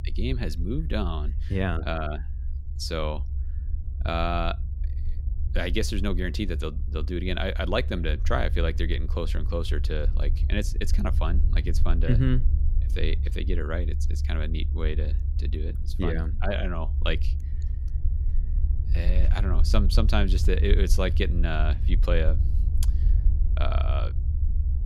The game has moved on, yeah. Uh, so, uh, I guess there's no guarantee that they'll they'll do it again. I, I'd like them to try. I feel like they're getting closer and closer to like, and it's it's kind of fun. Like, it's fun to mm-hmm. if they if they get it right, it's it's kind of a neat way to to do it. It's fun. Yeah. I, I don't know. Like, eh, I don't know. Some sometimes just the, it, it's like getting uh if you play a. Uh,